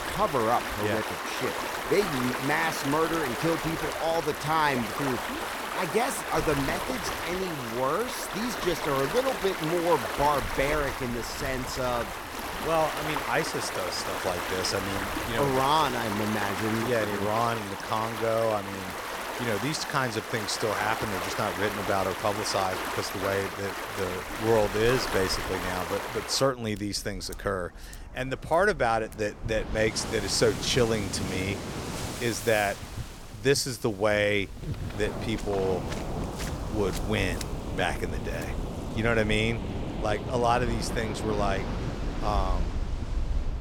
cover up horrific yeah. shit. They mass murder and kill people all the time through, I guess, are the methods any worse? These just are a little bit more barbaric in the sense of. Well, I mean, ISIS does stuff like this. I mean, you know. Iran, the, I imagine. Yeah, and mm-hmm. Iran and the Congo. I mean, you know these kinds of things still happen they're just not written about or publicized because the way that the world is basically now but but certainly these things occur and the part about it that that makes that is so chilling to me is that this is the way that people would win back in the day you know what i mean like a lot of these things were like um